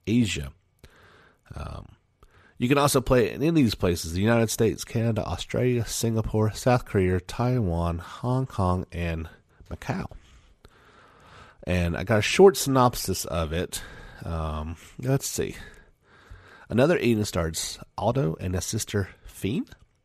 Asia. Um, you can also play it in these places the United States, Canada, Australia, Singapore, South Korea, Taiwan, Hong Kong, and Macau. And I got a short synopsis of it. Um, let's see. Another Eden starts. Aldo and his sister Fiend.